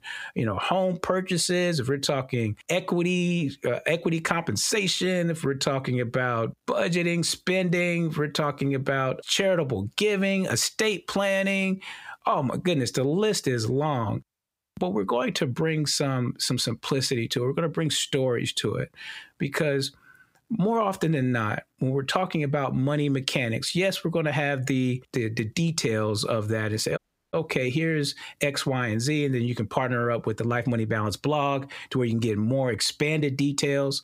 know, home purchases. If we're talking equity, uh, equity compensation. If we're talking about budgeting, spending. If we're talking about charitable giving, estate planning. Oh my goodness, the list is long. But we're going to bring some some simplicity to it. We're going to bring stories to it, because more often than not, when we're talking about money mechanics, yes, we're going to have the, the the details of that and say, okay, here's X, Y, and Z, and then you can partner up with the Life Money Balance blog to where you can get more expanded details.